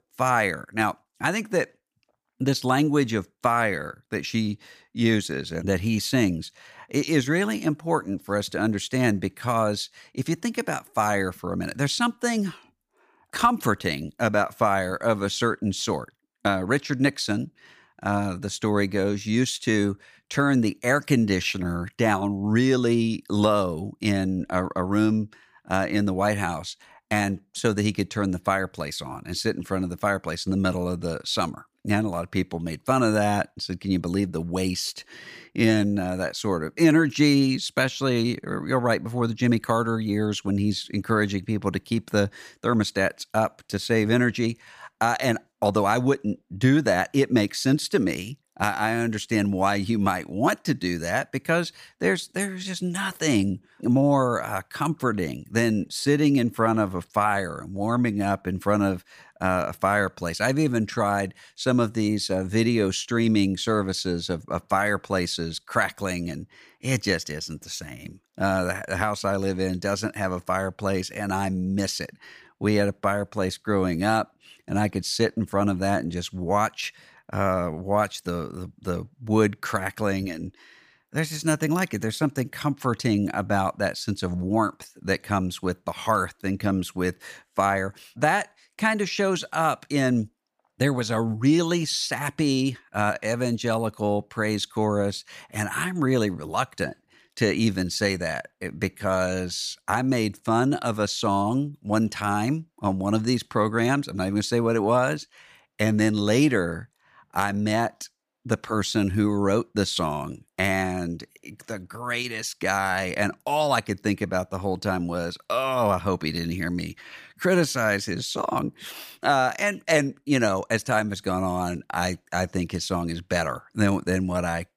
fire. Now, I think that this language of fire that she uses and that he sings is really important for us to understand because if you think about fire for a minute, there's something comforting about fire of a certain sort uh, richard nixon uh, the story goes used to turn the air conditioner down really low in a, a room uh, in the white house and so that he could turn the fireplace on and sit in front of the fireplace in the middle of the summer and a lot of people made fun of that and said, Can you believe the waste in uh, that sort of energy, especially you're right before the Jimmy Carter years when he's encouraging people to keep the thermostats up to save energy? Uh, and although I wouldn't do that, it makes sense to me. I understand why you might want to do that because there's there's just nothing more uh, comforting than sitting in front of a fire and warming up in front of uh, a fireplace. I've even tried some of these uh, video streaming services of, of fireplaces crackling, and it just isn't the same. Uh, the, the house I live in doesn't have a fireplace, and I miss it. We had a fireplace growing up, and I could sit in front of that and just watch. Uh, watch the, the the wood crackling, and there's just nothing like it. There's something comforting about that sense of warmth that comes with the hearth and comes with fire. That kind of shows up in there was a really sappy uh, evangelical praise chorus, and I'm really reluctant to even say that because I made fun of a song one time on one of these programs. I'm not even going to say what it was, and then later. I met the person who wrote the song and the greatest guy. And all I could think about the whole time was, oh, I hope he didn't hear me criticize his song. Uh, and, and you know, as time has gone on, I, I think his song is better than, than what I